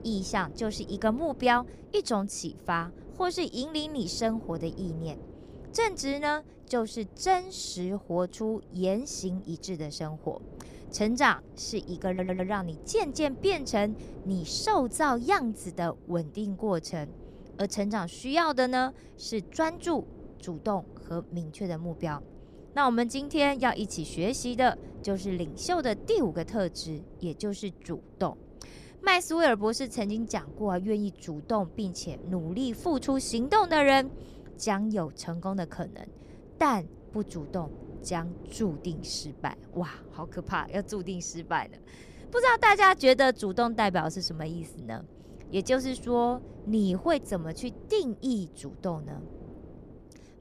意向就是一个目标，一种启发，或是引领你生活的意念。正直呢，就是真实活出言行一致的生活。成长是一个让你渐渐变成你塑造样子的稳定过程。而成长需要的呢，是专注、主动和明确的目标。那我们今天要一起学习的就是领袖的第五个特质，也就是主动。麦斯威尔博士曾经讲过愿、啊、意主动并且努力付出行动的人，将有成功的可能；但不主动，将注定失败。哇，好可怕，要注定失败的。不知道大家觉得主动代表是什么意思呢？也就是说，你会怎么去定义主动呢